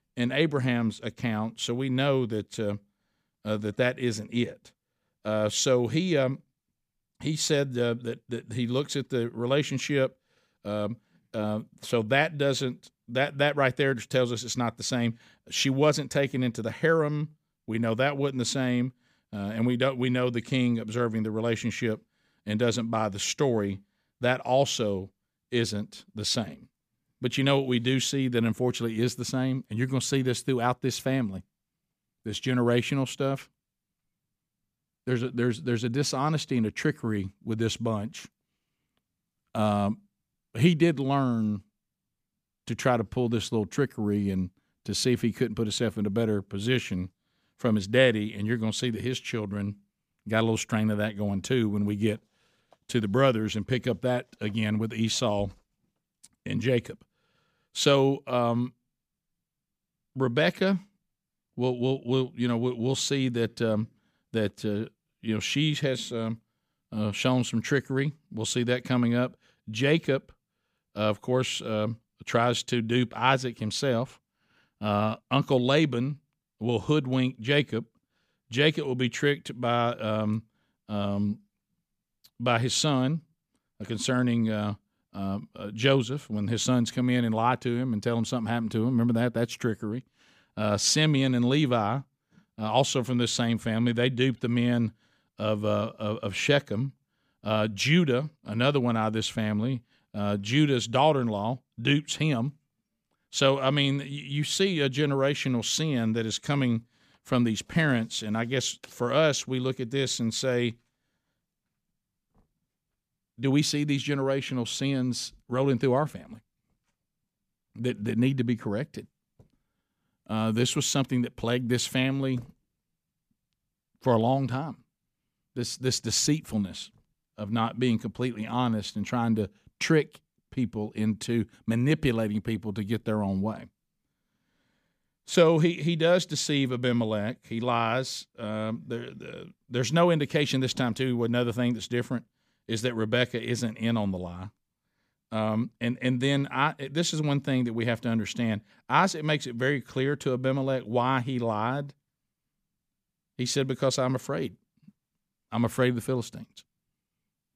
in Abraham's account. So we know that. Uh, uh, that that isn't it. Uh, so he, um, he said uh, that, that he looks at the relationship. Uh, uh, so that doesn't, that, that right there just tells us it's not the same. She wasn't taken into the harem. We know that wasn't the same. Uh, and we do we know the king observing the relationship and doesn't buy the story. That also isn't the same. But you know what we do see that unfortunately is the same and you're going to see this throughout this family this generational stuff there's a there's there's a dishonesty and a trickery with this bunch um, he did learn to try to pull this little trickery and to see if he couldn't put himself in a better position from his daddy and you're going to see that his children got a little strain of that going too when we get to the brothers and pick up that again with esau and jacob so um, rebecca We'll, we'll we'll you know we'll see that um, that uh, you know she has um, uh, shown some trickery we'll see that coming up Jacob uh, of course uh, tries to dupe Isaac himself uh, uncle Laban will hoodwink Jacob. Jacob will be tricked by um, um, by his son concerning uh, uh, uh, Joseph when his sons come in and lie to him and tell him something happened to him remember that that's trickery uh, Simeon and Levi, uh, also from the same family, they duped the men of, uh, of Shechem. Uh, Judah, another one out of this family, uh, Judah's daughter in law dupes him. So, I mean, you see a generational sin that is coming from these parents. And I guess for us, we look at this and say, do we see these generational sins rolling through our family that that need to be corrected? Uh, this was something that plagued this family for a long time. This, this deceitfulness of not being completely honest and trying to trick people into manipulating people to get their own way. So he, he does deceive Abimelech. He lies. Um, there, the, there's no indication this time, too. Another thing that's different is that Rebecca isn't in on the lie. Um, and and then I, this is one thing that we have to understand. Isaac makes it very clear to Abimelech why he lied. He said, "Because I'm afraid. I'm afraid of the Philistines."